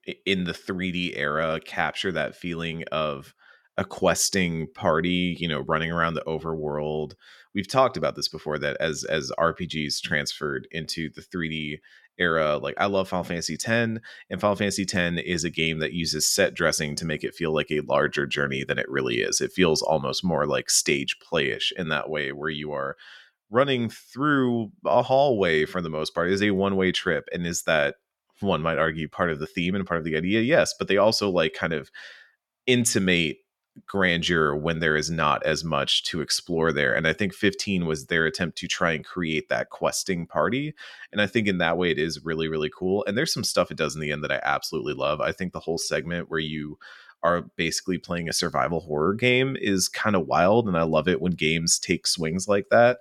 in the 3D era capture that feeling of a questing party, you know, running around the overworld. We've talked about this before. That as as RPGs transferred into the 3D era, like I love Final Fantasy X, and Final Fantasy X is a game that uses set dressing to make it feel like a larger journey than it really is. It feels almost more like stage playish in that way, where you are running through a hallway for the most part it is a one way trip, and is that one might argue part of the theme and part of the idea. Yes, but they also like kind of intimate grandeur when there is not as much to explore there and i think 15 was their attempt to try and create that questing party and i think in that way it is really really cool and there's some stuff it does in the end that i absolutely love i think the whole segment where you are basically playing a survival horror game is kind of wild and i love it when games take swings like that